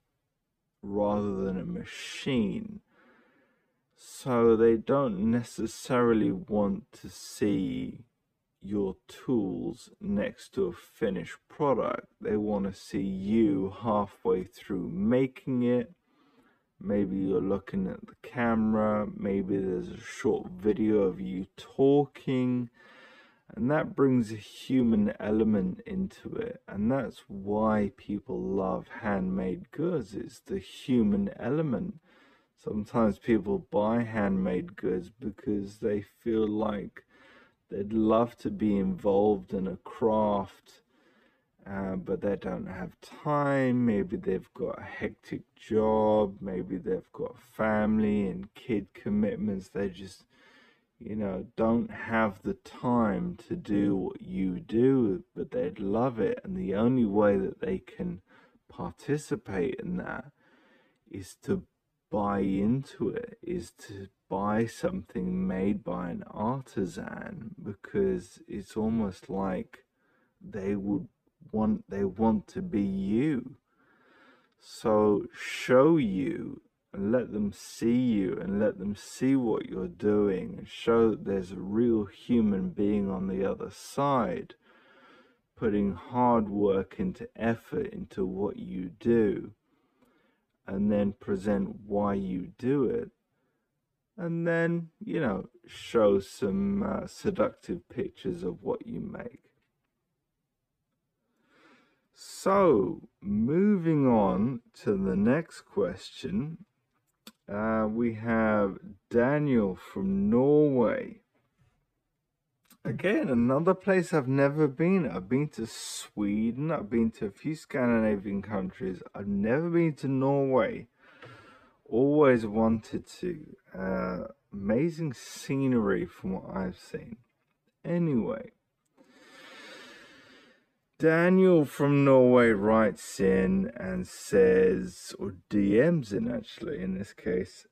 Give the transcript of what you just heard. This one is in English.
rather than a machine. So, they don't necessarily want to see your tools next to a finished product. They want to see you halfway through making it. Maybe you're looking at the camera. Maybe there's a short video of you talking. And that brings a human element into it. And that's why people love handmade goods. It's the human element. Sometimes people buy handmade goods because they feel like they'd love to be involved in a craft. Uh, but they don't have time maybe they've got a hectic job maybe they've got family and kid commitments they just you know don't have the time to do what you do but they'd love it and the only way that they can participate in that is to buy into it is to buy something made by an artisan because it's almost like they would want they want to be you so show you and let them see you and let them see what you're doing and show that there's a real human being on the other side putting hard work into effort into what you do and then present why you do it, and then you know show some uh, seductive pictures of what you make. So moving on to the next question, uh, we have Daniel from Norway. Again, another place I've never been. I've been to Sweden. I've been to a few Scandinavian countries. I've never been to Norway. Always wanted to. Uh, amazing scenery from what I've seen. Anyway. Daniel from Norway writes in and says, or DMs in actually, in this case,